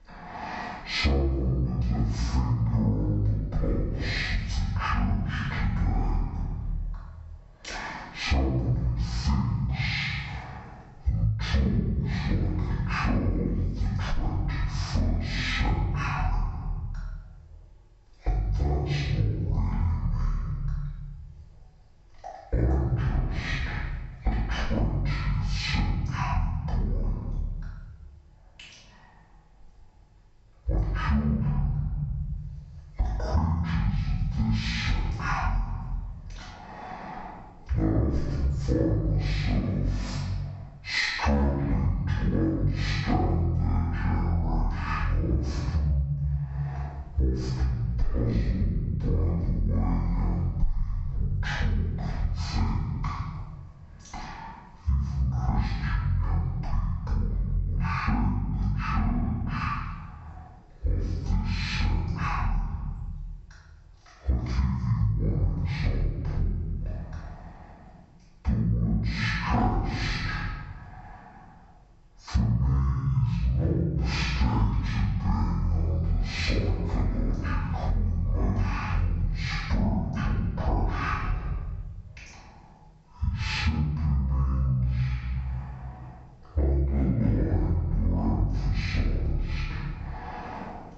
someone with their finger on the pulse of the church today someone who thinks and talks like a child of the twenty first century and that's not really me i'm just a 20th century boy my children are creatures of this century and i often find myself struggling to understand their generation i often am often puzzled by the way young people talk and think even christian young people who will shape the church of this century i'll give you one example the word stressed for me is not the state of being under psychological emotional and spiritual pressure it simply means underlined or emphasised.